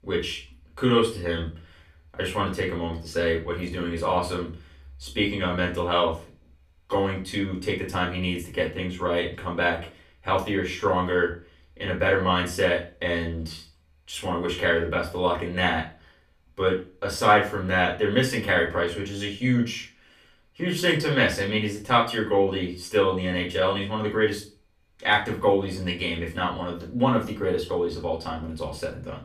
which kudos to him. I just want to take a moment to say what he's doing is awesome. Speaking on mental health, going to take the time he needs to get things right and come back healthier, stronger, in a better mindset, and just want to wish Carrie the best of luck in that. But aside from that, they're missing Carrie Price, which is a huge, huge thing to miss. I mean, he's a top tier goalie still in the NHL and he's one of the greatest active goalies in the game, if not one of the one of the greatest goalies of all time when it's all said and done.